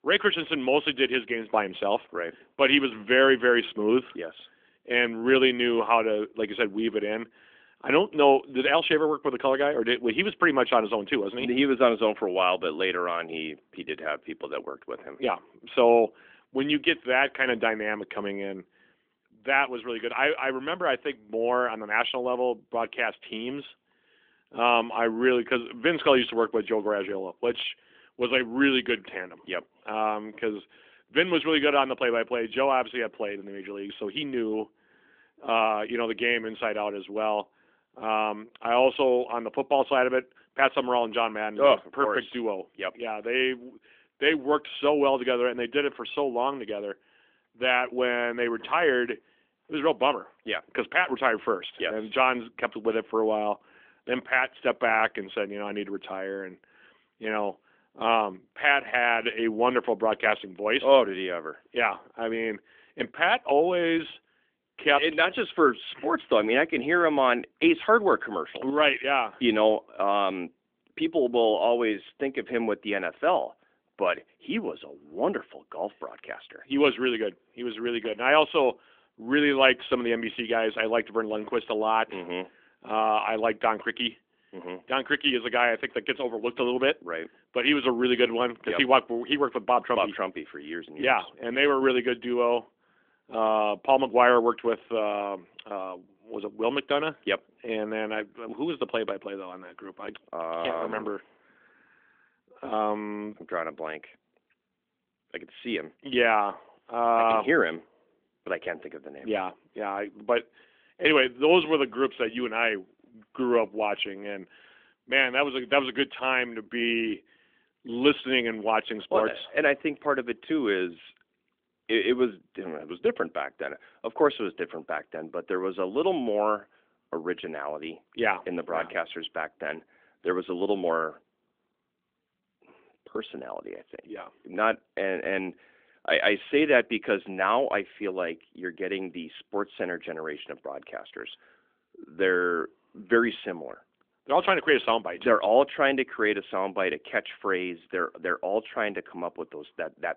Ray Christensen mostly did his games by himself, right? But he was very, very smooth, yes, and really knew how to, like I said, weave it in. I don't know. Did Al Shaver work with a color guy, or did well, he was pretty much on his own too? Wasn't he? He was on his own for a while, but later on, he he did have people that worked with him. Yeah, so. When you get that kind of dynamic coming in, that was really good. I, I remember I think more on the national level broadcast teams. Um, I really because Vin Scully used to work with Joe Garagiola, which was a really good tandem. Yep. Because um, Vin was really good on the play by play. Joe obviously had played in the major leagues, so he knew, uh, you know, the game inside out as well. Um, I also on the football side of it, Pat Summerall and John Madden, oh, perfect course. duo. Yep. Yeah, they. They worked so well together, and they did it for so long together that when they retired, it was a real bummer. Yeah, because Pat retired first, yes. and John kept with it for a while. Then Pat stepped back and said, "You know, I need to retire." And you know, um, Pat had a wonderful broadcasting voice. Oh, did he ever? Yeah, I mean, and Pat always kept and not just for sports though. I mean, I can hear him on Ace Hardware commercials. Right. Yeah. You know, um, people will always think of him with the NFL. But he was a wonderful golf broadcaster. He was really good. He was really good. And I also really liked some of the NBC guys. I liked Vern Lundquist a lot. Mm-hmm. Uh, I liked Don Cricky. Mm-hmm. Don Cricky is a guy I think that gets overlooked a little bit. Right. But he was a really good one because yep. he, he worked with Bob Trumpy. Bob Trumpy for years and years. Yeah. And they were a really good duo. Uh, Paul McGuire worked with, uh, uh, was it Will McDonough? Yep. And then I who was the play by play, though, on that group? I um, can't remember. Um, I'm drawing a blank. I could see him. Yeah, uh, I can hear him, but I can't think of the name. Yeah, yeah. I, but anyway, those were the groups that you and I grew up watching, and man, that was a, that was a good time to be listening and watching sports. Well, and I think part of it too is it, it was it was different back then. Of course, it was different back then, but there was a little more originality. Yeah. in the broadcasters yeah. back then, there was a little more personality, I think. Yeah. Not and and I, I say that because now I feel like you're getting the Sports Center generation of broadcasters. They're very similar. They're all trying to create a soundbite. They're all trying to create a soundbite, a catchphrase. They're they're all trying to come up with those that